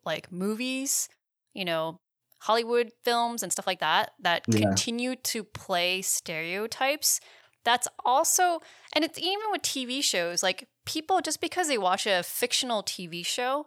like movies, you know, Hollywood films and stuff like that, that yeah. continue to play stereotypes. That's also, and it's even with TV shows. Like people, just because they watch a fictional TV show,